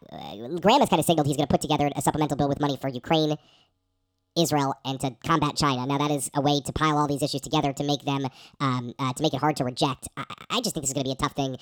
Graham has kind of signaled he's going to put together a supplemental bill with money for Ukraine. Israel and to combat China. Now, that is a way to pile all these issues together to make them, um, uh, to make it hard to reject. I I just think this is going to be a tough thing